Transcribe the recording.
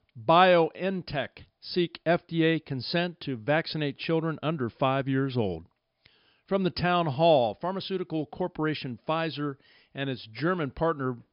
BioNTech seek FDA consent to vaccinate children under five years old. From the town hall, pharmaceutical corporation Pfizer and its German partner